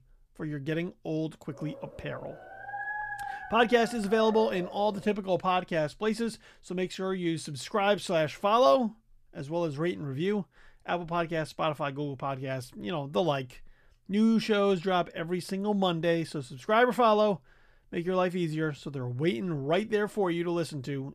for your "Getting Old Quickly" apparel. Podcast is available in all the typical podcast places. So make sure you subscribe slash follow. As well as rate and review, Apple Podcasts, Spotify, Google Podcasts, you know the like. New shows drop every single Monday, so subscribe or follow, make your life easier. So they're waiting right there for you to listen to